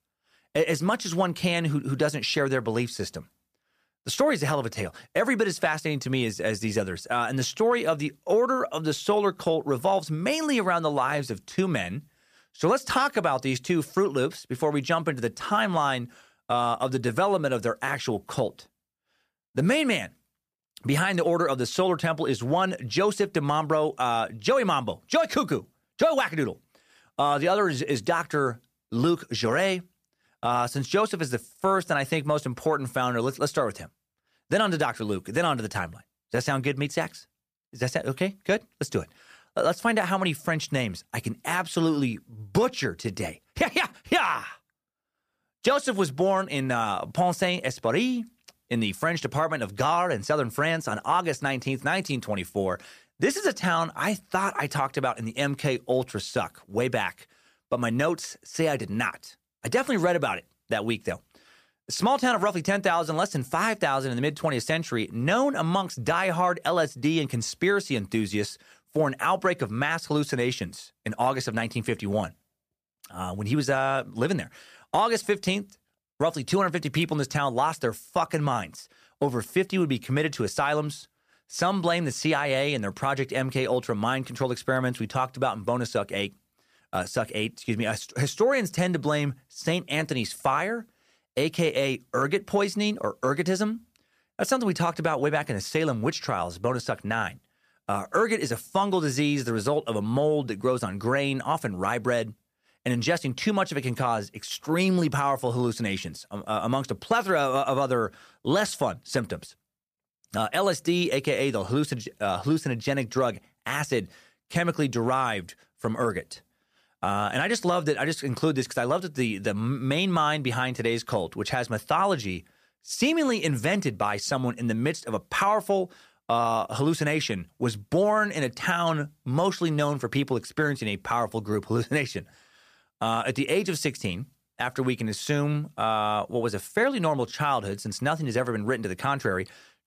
as much as one can who, who doesn't share their belief system. The story is a hell of a tale. Every bit as fascinating to me as, as these others. Uh, and the story of the Order of the Solar Cult revolves mainly around the lives of two men. So let's talk about these two Fruit Loops before we jump into the timeline. Uh, of the development of their actual cult. The main man behind the order of the solar temple is one Joseph de Mombro, uh, Joey Mambo, Joey Cuckoo, Joey Wackadoodle. Uh, the other is, is Dr. Luc Jouret. Uh, since Joseph is the first and I think most important founder, let's let's start with him. Then on to Dr. Luke, then on to the timeline. Does that sound good, Meat Sacks? Is that sound, okay? Good? Let's do it. Uh, let's find out how many French names I can absolutely butcher today. Yeah, yeah, yeah. Joseph was born in uh, Pont Saint Esprit, in the French department of Gare in southern France on August 19, 1924. This is a town I thought I talked about in the MK Ultra Suck way back, but my notes say I did not. I definitely read about it that week, though. A small town of roughly 10,000, less than 5,000 in the mid 20th century, known amongst diehard LSD and conspiracy enthusiasts for an outbreak of mass hallucinations in August of 1951 uh, when he was uh, living there. August 15th, roughly 250 people in this town lost their fucking minds. Over 50 would be committed to asylums. Some blame the CIA and their Project MK Ultra mind control experiments, we talked about in Bonus Suck 8. Uh, suck eight excuse me. Historians tend to blame St. Anthony's fire, aka ergot poisoning or ergotism. That's something we talked about way back in the Salem witch trials, Bonus Suck 9. Uh, ergot is a fungal disease, the result of a mold that grows on grain, often rye bread and ingesting too much of it can cause extremely powerful hallucinations um, uh, amongst a plethora of, of other less fun symptoms. Uh, lsd, aka the hallucin- uh, hallucinogenic drug acid, chemically derived from ergot. Uh, and i just love that. i just include this because i love that the main mind behind today's cult, which has mythology seemingly invented by someone in the midst of a powerful uh, hallucination, was born in a town mostly known for people experiencing a powerful group hallucination. Uh, at the age of 16, after we can assume uh, what was a fairly normal childhood, since nothing has ever been written to the contrary,